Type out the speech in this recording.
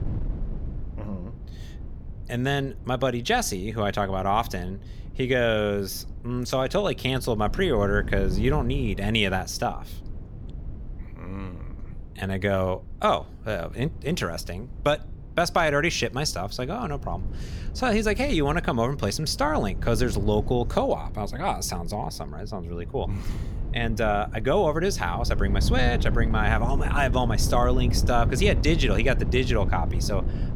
mm-hmm. and then my buddy jesse who i talk about often he goes mm, so i totally canceled my pre-order because you don't need any of that stuff mm. and i go oh uh, in- interesting but Best Buy had already shipped my stuff, so I go, "Oh, no problem." So he's like, "Hey, you want to come over and play some Starlink because there's local co-op." I was like, "Oh, that sounds awesome, right? That sounds really cool." and uh, I go over to his house. I bring my Switch. I bring my. I have all my. I have all my Starlink stuff because he had digital. He got the digital copy, so I